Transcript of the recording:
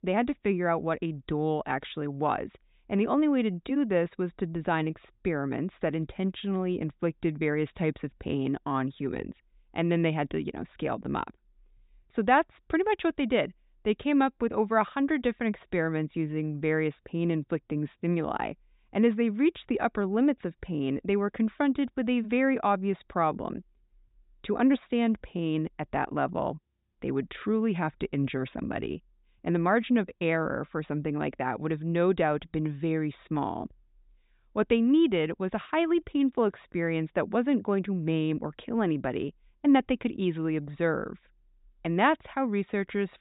they had to figure out what a dole actually was and the only way to do this was to design experiments that intentionally inflicted various types of pain on humans and then they had to you know scale them up. so that's pretty much what they did they came up with over a hundred different experiments using various pain inflicting stimuli and as they reached the upper limits of pain they were confronted with a very obvious problem to understand pain at that level. They would truly have to injure somebody. And the margin of error for something like that would have no doubt been very small. What they needed was a highly painful experience that wasn't going to maim or kill anybody, and that they could easily observe. And that's how researchers